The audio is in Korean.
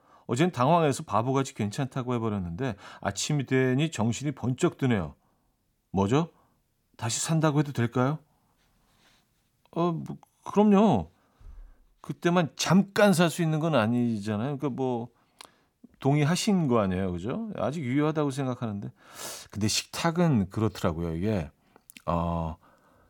어제는 당황해서 바보같이 괜찮다고 해버렸는데 아침이 되니 정신이 번쩍 드네요. 뭐죠? 다시 산다고 해도 될까요? 어, 뭐 그럼요. 그때만 잠깐 살수 있는 건 아니잖아요. 그러니까 뭐 동의하신 거 아니에요. 그죠? 아직 유효하다고 생각하는데. 근데 식탁은 그렇더라고요, 이게. 어.